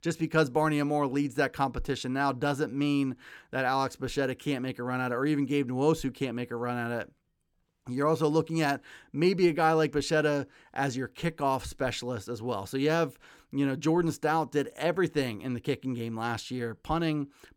Just because Barney Amore leads that competition now doesn't mean that Alex Bechetta can't make a run at it, or even Gabe Nuosu can't make a run at it. You're also looking at maybe a guy like Bichetta as your kickoff specialist as well. So you have, you know, Jordan Stout did everything in the kicking game last year punting,